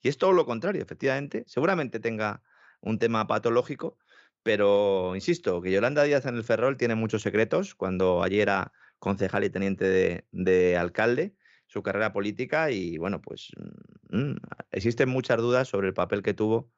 Y es todo lo contrario, efectivamente. Seguramente tenga un tema patológico, pero insisto, que Yolanda Díaz en el Ferrol tiene muchos secretos. Cuando allí era concejal y teniente de, de alcalde, su carrera política, y bueno, pues mmm, existen muchas dudas sobre el papel que tuvo